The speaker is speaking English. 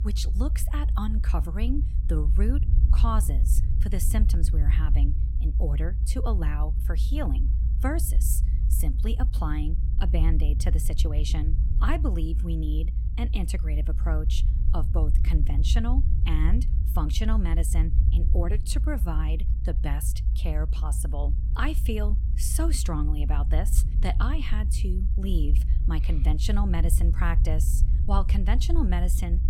which looks at uncovering the root causes for the symptoms we are having in order to allow for healing versus simply applying a band aid to the situation. I believe we need an integrative approach of both conventional and functional medicine in order to provide the best care possible. I feel so strongly about this that I had to leave my conventional medicine practice. While conventional medicine